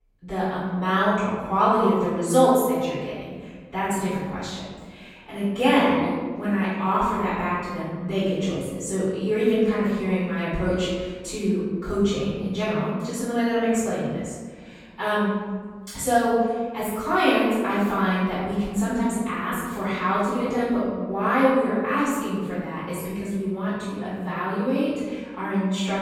the amount or quality of the results that you're getting? That's a different question. And again, when I offer that back to them, they get choices. So, you're even kind of hearing my approach to coaching in general, just in the way that I'm explaining this. Um, so, as clients, I find that we can sometimes ask for how to get it done, but why we're asking for that is because we want to evaluate our